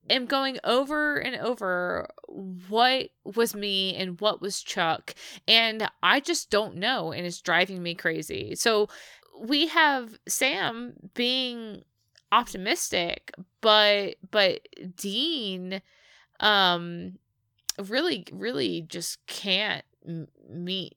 am going over and over what was me and what was Chuck and I just don't know and it's driving me crazy. So we have Sam being optimistic but but Dean um really really just can't m- meet